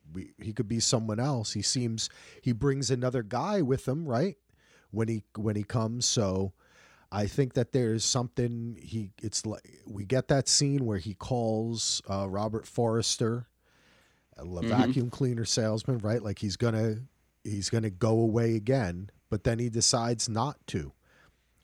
we he could be someone else. He seems he brings another guy with him, right? When he when he comes, so. I think that there is something he it's like we get that scene where he calls uh, Robert Forrester a mm-hmm. vacuum cleaner salesman, right? Like he's going to he's going to go away again, but then he decides not to.